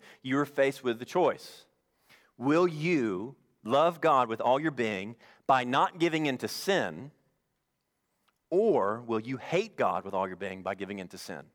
you're faced with the choice. Will you love God with all your being by not giving in to sin, or will you hate God with all your being by giving in to sin?